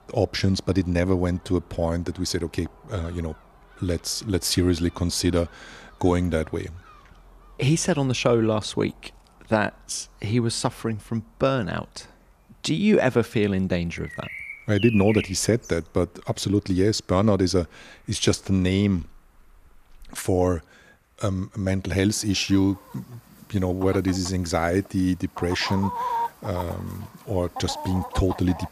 um, options, but it never went to a point that we said, okay, uh, you know, let's, let's seriously consider going that way. He said on the show last week that he was suffering from burnout. Do you ever feel in danger of that? I didn't know that he said that, but absolutely yes, burnout is a is just a name for um, a mental health issue, you know, whether this is anxiety, depression, um, or just being totally